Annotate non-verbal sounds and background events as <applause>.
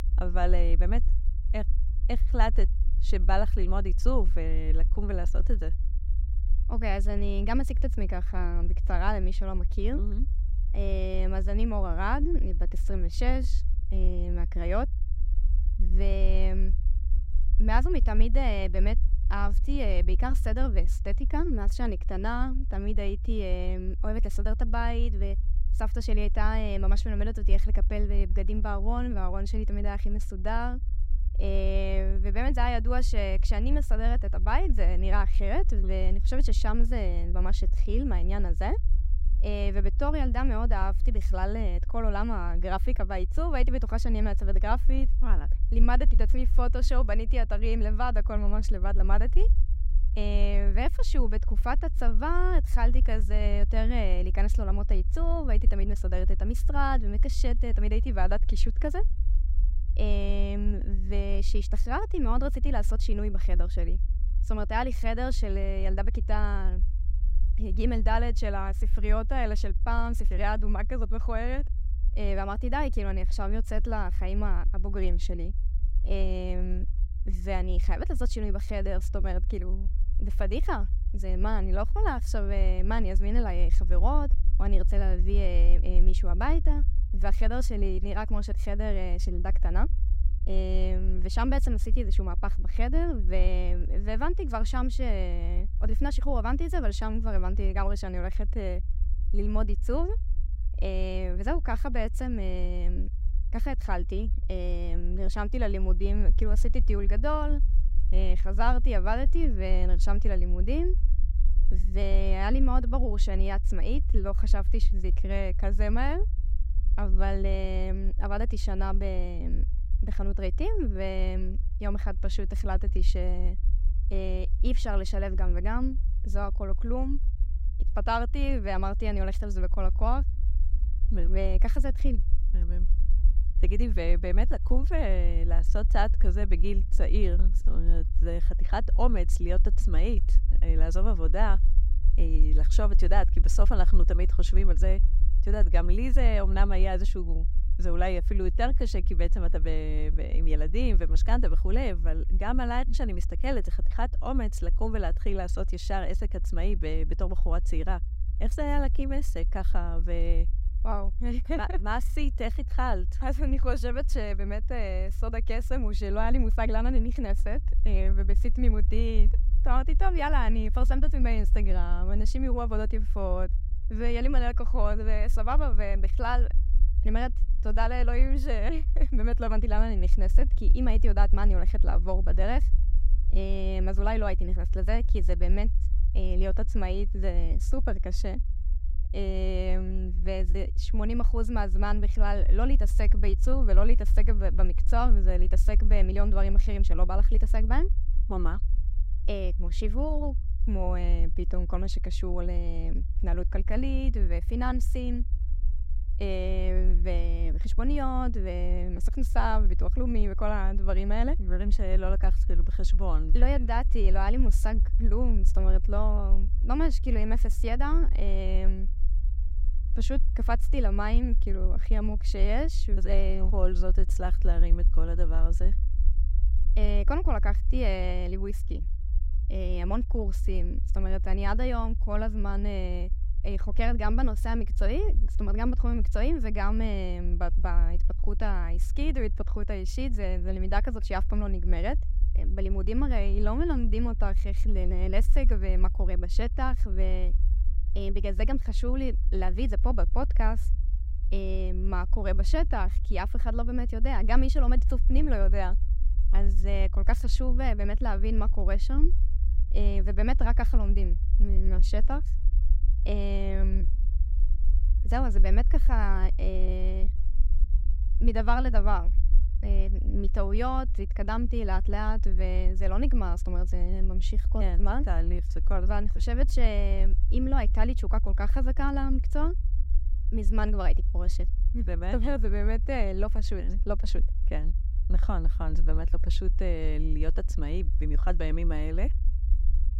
אבל uh, באמת, איך החלטת שבא לך ללמוד עיצוב ולקום uh, ולעשות את זה? אוקיי, okay, אז אני גם אעסיק את עצמי ככה בקצרה, למי שלא מכיר. Mm-hmm. Um, אז אני מורה רד, אני בת 26, um, מהקריות, ו... מאז ומתמיד באמת אהבתי אה, בעיקר סדר ואסתטיקה, מאז שאני קטנה תמיד הייתי אה, אוהבת לסדר את הבית וסבתא שלי הייתה אה, ממש מלמדת אותי איך לקפל בגדים בארון והארון שלי תמיד היה הכי מסודר. אה, ובאמת זה היה ידוע שכשאני מסדרת את הבית זה נראה אחרת ואני חושבת ששם זה ממש התחיל מהעניין הזה. Uh, ובתור ילדה מאוד אהבתי בכלל uh, את כל עולם הגרפיקה והייצוב, הייתי בטוחה שאני אהיה מעצבת גרפית. וואלה. לימדתי את עצמי פוטו שואו, בניתי אתרים לבד, הכל ממש לבד למדתי. Uh, ואיפשהו בתקופת הצבא התחלתי כזה יותר uh, להיכנס לעולמות הייצוב, הייתי תמיד מסדרת את המשרד ומקשטת, תמיד הייתי ועדת קישוט כזה. Uh, וכשהשתחררתי מאוד רציתי לעשות שינוי בחדר שלי. זאת אומרת, היה לי חדר של ילדה בכיתה... ג' ד של הספריות האלה של פעם, ספרייה אדומה כזאת מכוערת. ואמרתי, די, כאילו, אני עכשיו יוצאת לחיים הבוגרים שלי. ואני חייבת לעשות שינוי בחדר, זאת אומרת, כאילו, בפדיחה. זה מה, אני לא יכולה עכשיו, מה, אני אזמין אליי חברות, או אני ארצה להביא מישהו הביתה? והחדר שלי נראה כמו של חדר של ילדה קטנה. ושם בעצם עשיתי איזשהו מהפך בחדר, ו... והבנתי כבר שם ש... עוד לפני השחרור הבנתי את זה, אבל שם כבר הבנתי לגמרי שאני הולכת ללמוד עיצוב. וזהו, ככה בעצם, ככה התחלתי. נרשמתי ללימודים, כאילו עשיתי טיול גדול, חזרתי, עבדתי ונרשמתי ללימודים. והיה לי מאוד ברור שאני אהיה עצמאית, לא חשבתי שזה יקרה כזה מהר, אבל עבדתי שנה ב... בחנות רהיטים, ויום אחד פשוט החלטתי שאי אפשר לשלב גם וגם, זו הכל או כלום. התפטרתי ואמרתי, אני הולכת על זה בכל הכוח, וככה זה התחיל. מרבה. תגידי, ובאמת לקום ולעשות צעד כזה בגיל צעיר, זאת אומרת, זה חתיכת אומץ להיות עצמאית, לעזוב עבודה, לחשוב, את יודעת, כי בסוף אנחנו תמיד חושבים על זה, את יודעת, גם לי זה אמנם היה איזשהו... זה אולי אפילו יותר קשה, כי בעצם אתה ב... ב... עם ילדים ומשכנתה וכולי, אבל גם עליי כשאני מסתכלת, זה חתיכת אומץ לקום ולהתחיל לעשות ישר עסק עצמאי ב... בתור בחורה צעירה. איך זה היה להקים עסק ככה, ו... וואו. מה, <laughs> מה עשית? איך <laughs> התחלת? אז אני חושבת שבאמת סוד הקסם הוא שלא היה לי מושג לאן אני נכנסת, ובשיא תמימותי, תאמרתי, טוב, יאללה, אני אפרסמת את זה באינסטגרם, אנשים יראו עבודות יפות, ויהיה לי מלא לקוחות, וסבבה, ובכלל... אני אומרת, תודה לאלוהים שבאמת <laughs> לא הבנתי למה אני נכנסת, כי אם הייתי יודעת מה אני הולכת לעבור בדרך, אז אולי לא הייתי נכנסת לזה, כי זה באמת, להיות עצמאית זה סופר קשה, וזה 80% מהזמן בכלל לא להתעסק בייצור ולא להתעסק במקצוע, וזה להתעסק במיליון דברים אחרים שלא בא לך להתעסק בהם. כמו מה? כמו שיבור, כמו פתאום כל מה שקשור להתנהלות כלכלית ופיננסים. וחשבוניות, ומס הכנסה, וביטוח לאומי, וכל הדברים האלה. דברים שלא לקחת כאילו בחשבון. לא ידעתי, לא היה לי מושג כלום, זאת אומרת, לא ממש לא כאילו עם אפס ידע, אה... פשוט קפצתי למים כאילו, הכי עמוק שיש, ובכל זאת הצלחת להרים את כל הדבר הזה. אה, קודם כל לקחתי אה, לי וויסקי, אה, המון קורסים, זאת אומרת, אני עד היום כל הזמן... אה... חוקרת גם בנושא המקצועי, זאת אומרת, גם בתחומים המקצועיים וגם uh, בהתפתחות העסקית או ההתפתחות האישית, זו למידה כזאת שהיא אף פעם לא נגמרת. Uh, בלימודים הרי לא מלמדים אותך איך לנהל עסק ומה קורה בשטח, ובגלל uh, זה גם חשוב לי להביא את זה פה בפודקאסט, uh, מה קורה בשטח, כי אף אחד לא באמת יודע, גם מי שלומד צוף פנים לא יודע, אז uh, כל כך חשוב uh, באמת להבין מה קורה שם, uh, ובאמת רק ככה לומדים, מהשטח. זהו, אז זה באמת ככה מדבר לדבר, מטעויות, התקדמתי לאט לאט וזה לא נגמר, זאת אומרת, זה ממשיך כל הזמן. כן, תהליך, זה כל הזמן. ואני חושבת שאם לא הייתה לי תשוקה כל כך חזקה למקצוע, מזמן כבר הייתי פורשת. באמת? זאת אומרת, זה באמת לא פשוט, לא פשוט. כן. נכון, נכון, זה באמת לא פשוט להיות עצמאי, במיוחד בימים האלה.